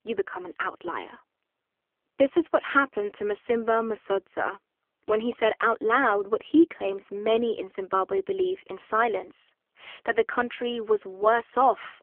you become an outlier. This is what happened to Masimba Masodza when he said out loud what he claims many in Zimbabwe believe in silence. That the country was worse off